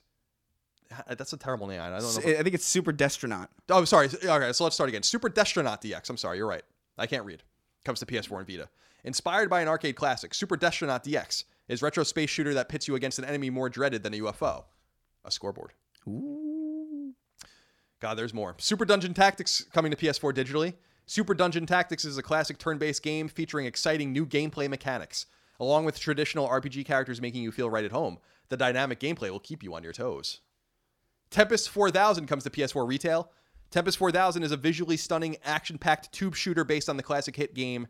That's a terrible name. I don't know. I, I it's think it. it's Super Destronaut. Oh, sorry. Okay, right, so let's start again. Super Destronaut DX. I'm sorry. You're right. I can't read. It comes to PS4 and Vita. Inspired by an arcade classic, Super Destronaut DX is retro space shooter that pits you against an enemy more dreaded than a UFO. A scoreboard. Ooh. God, there's more. Super Dungeon Tactics coming to PS4 digitally. Super Dungeon Tactics is a classic turn-based game featuring exciting new gameplay mechanics. Along with traditional RPG characters making you feel right at home, the dynamic gameplay will keep you on your toes. Tempest 4000 comes to PS4 retail. Tempest 4000 is a visually stunning, action-packed tube shooter based on the classic hit game